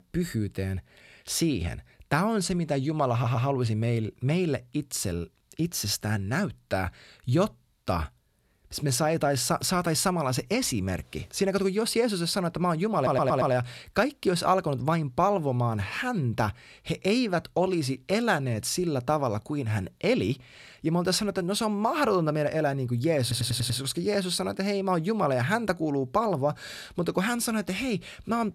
pyhyyteen siihen. Tämä on se, mitä Jumala haluaisi meil, meille, itse, itsestään näyttää, jotta me saataisiin saatais samalla se esimerkki. Siinä kun jos Jeesus sanoi, että mä oon Jumala ja kaikki olisi alkanut vain palvomaan häntä, he eivät olisi eläneet sillä tavalla kuin hän eli. Ja me oltaisiin että no se on mahdotonta meidän elää niin kuin Jeesus, koska Jeesus sanoi, että hei mä oon Jumala ja häntä kuuluu palvoa. Mutta kun hän sanoi, että hei mä oon